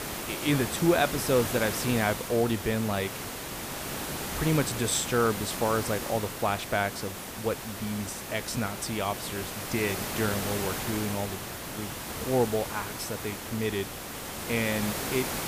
In the two episodes that I've seen, I've already been, like, pretty much disturbed as far as, like, all the flashbacks of what these ex-Nazi officers did during World War Two and all the, the horrible acts that they committed. And it